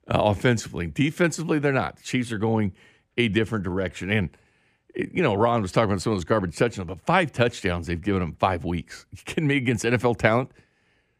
uh, offensively. Defensively, they're not. The Chiefs are going a different direction and you know, ron was talking about some of those garbage touchdowns, but five touchdowns they've given him five weeks. you kidding me against nfl talent?